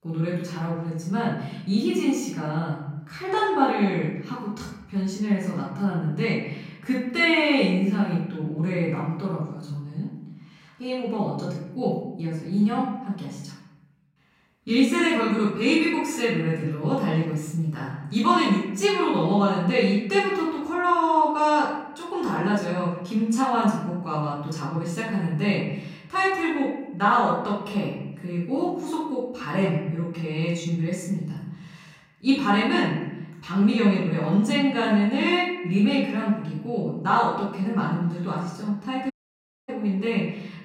노래도 잘하고 그랬지만 이희진 씨가 칼단발을 하고 탁 변신을 해서 나타났는데 그때 의 인상이 또 오래 남더라고요, 저는. 게임 오버 먼저 듣고 이어서 인형 함께 하시죠. 1세대 걸그룹 베이비 복스의 노래들로 달리고 있습니다. 이번엔 육집으로 넘어가는데 이때부터 또 컬러가 조금 달라져요. 김창환 작곡가와 또 작업을 시작하는데 타이틀곡 나 어떻게? 그리고 후속곡 바램 이렇게 준비를 했습니다. 이 바램은 박미경의 노래 언젠가는을 리메이크를 한 곡이고, 나 어떻게는 많은 분들도 아시죠? 타이틀곡인데,